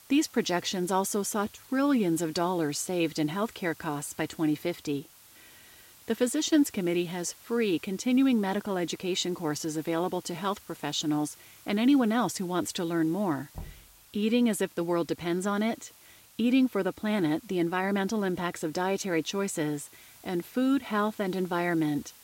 These projections also saw trillions of dollars saved in healthcare costs by 2050. The Physicians Committee has free continuing medical education courses available to health professionals and anyone else who wants to learn more. Eating as if the world depends on it, eating for the planet, the environmental impacts of dietary choices, and food, health, and environment,